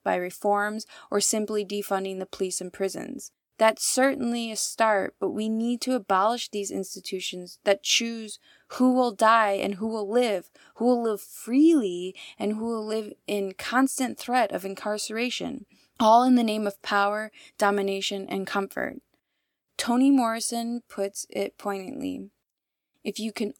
by reforms or simply defunding the police and prisons that's certainly a start but we need to abolish these institutions that choose who will die and who will live who will live freely and who will live in constant threat of incarceration. all in the name of power domination and comfort tony morrison puts it poignantly. If you can